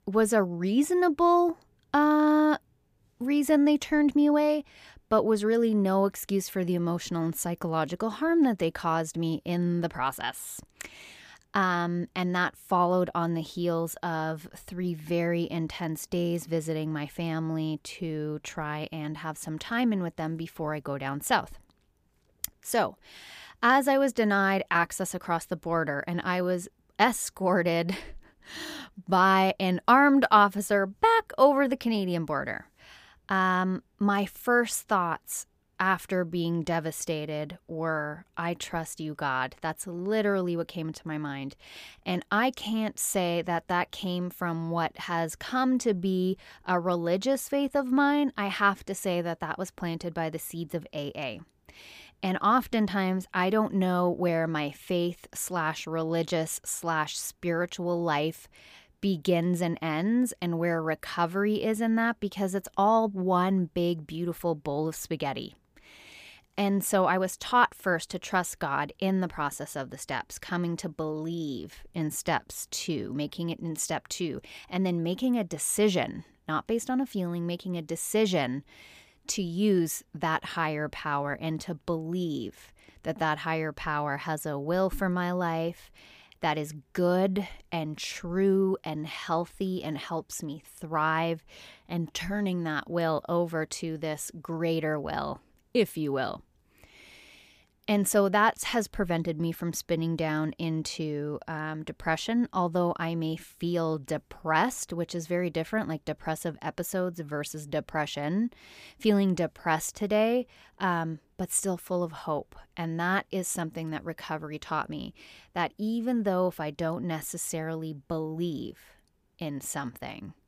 was a reasonable uh, reason they turned me away, but was really no excuse for the emotional and psychological harm that they caused me in the process. Um, and that followed on the heels of three very intense days visiting my family to try and have some time in with them before I go down south. So, as I was denied access across the border and I was escorted by an armed officer back over the Canadian border, um, my first thoughts. After being devastated, were I trust you, God. That's literally what came to my mind, and I can't say that that came from what has come to be a religious faith of mine. I have to say that that was planted by the seeds of AA, and oftentimes I don't know where my faith slash religious slash spiritual life begins and ends, and where recovery is in that because it's all one big beautiful bowl of spaghetti. And so I was taught first to trust God in the process of the steps, coming to believe in steps two, making it in step two, and then making a decision, not based on a feeling, making a decision to use that higher power and to believe that that higher power has a will for my life that is good and true and healthy and helps me thrive, and turning that will over to this greater will. If you will. And so that has prevented me from spinning down into um, depression, although I may feel depressed, which is very different, like depressive episodes versus depression, feeling depressed today, um, but still full of hope. And that is something that recovery taught me that even though if I don't necessarily believe in something,